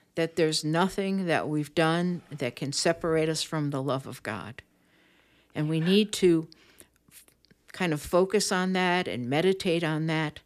that there's nothing that we've done that can separate us from the love of God. And Amen. we need to f- kind of focus on that and meditate on that